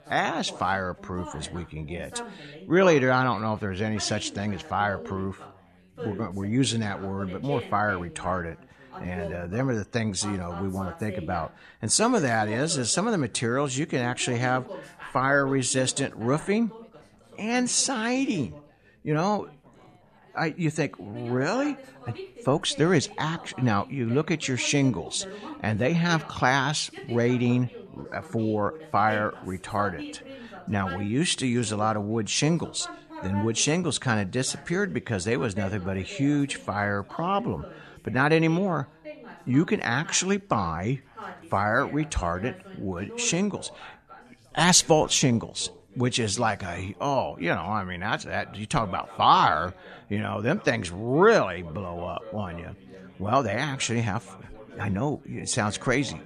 as fireproof as we can get. Really, I don't know if there's any such thing as fireproof. We're using that word, but more fire retarded. And uh, them are the things you know we want to think about, and some of that is is some of the materials you can actually have fire resistant roofing and siding you know i you think really I, folks, there is act- now you look at your shingles and they have class rating for fire retardant now we used to use a lot of wood shingles. Then wood shingles kind of disappeared because they was nothing but a huge fire problem. But not anymore. You can actually buy fire retardant wood shingles, asphalt shingles, which is like a, oh, you know, I mean, that's that. You talk about fire, you know, them things really blow up on you. Well, they actually have. I know it sounds crazy.